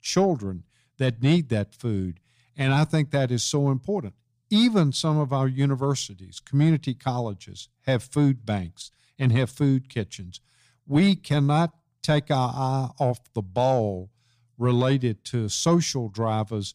children that need that food? And I think that is so important. Even some of our universities, community colleges have food banks and have food kitchens. We cannot take our eye off the ball related to social drivers